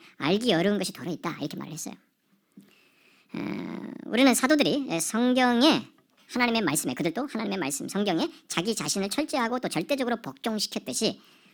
알기 어려운 것이 덜어 있다. 이렇게 말을 했어요. 우리는 사도들이 성경에 하나님의 말씀에 그들도 하나님의 말씀 성경에 자기 자신을 철저하고 또 절대적으로 복종시켰듯이